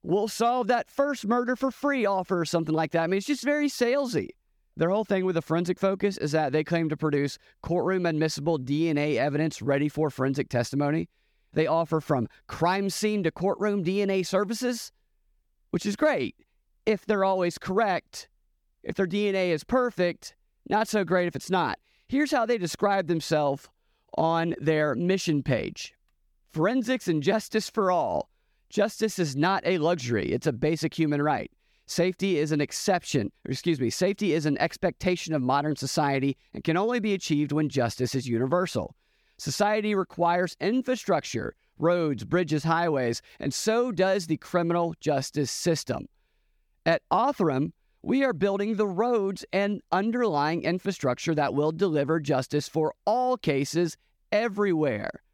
we'll solve that first murder for free offer or something like that. I mean it's just very salesy. Their whole thing with a forensic focus is that they claim to produce courtroom admissible DNA evidence ready for forensic testimony. They offer from crime scene to courtroom DNA services, which is great if they're always correct, if their dna is perfect, not so great if it's not. Here's how they describe themselves on their mission page. Forensics and justice for all. Justice is not a luxury, it's a basic human right. Safety is an exception. Or excuse me, safety is an expectation of modern society and can only be achieved when justice is universal. Society requires infrastructure, roads, bridges, highways, and so does the criminal justice system. At Othram, we are building the roads and underlying infrastructure that will deliver justice for all cases everywhere.